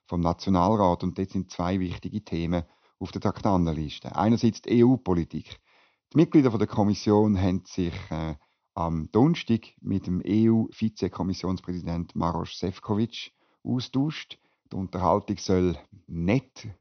vom Nationalrat. Und dort sind zwei wichtige Themen. Auf der Taktan-Liste. Einerseits die EU-Politik. Die Mitglieder der Kommission haben sich äh, am Donnerstag mit dem EU-Vizekommissionspräsidenten Maros Sefcovic austauscht. Die Unterhaltung soll nett